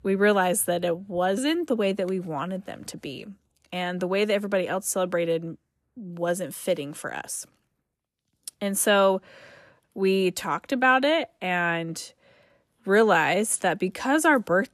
We realized that it wasn't the way that we wanted them to be and the way that everybody else celebrated wasn't fitting for us. And so we talked about it and realized that because our